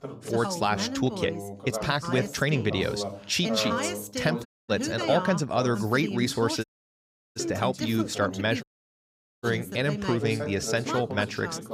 forward slash toolkit. It's packed with training videos, cheat sheets, templates, and all kinds of other great resources to help you start measuring and improving the essential metrics